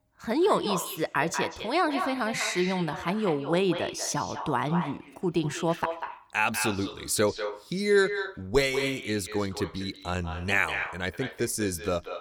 absolutely so here way is going to be a noun and I think this is the